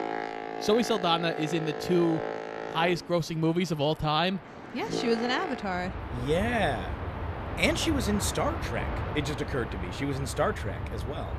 Zoe Saldana is in the two highest-grossing movies of all time. Yes, yeah, she was in Avatar. Yeah, and she was in Star Trek. It just occurred to me she was in Star Trek as well.